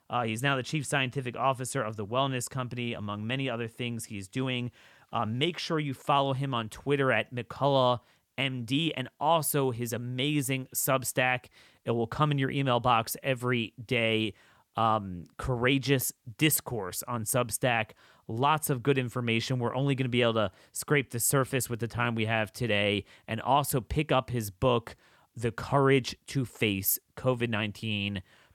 Uh, he's now the chief scientific officer of the Wellness Company, among many other things he's doing. Uh, make sure you follow him on Twitter at McCulloughMD and also his amazing Substack. It will come in your email box every day. Um, courageous Discourse on Substack. Lots of good information. We're only going to be able to scrape the surface with the time we have today. And also pick up his book, The Courage to Face COVID 19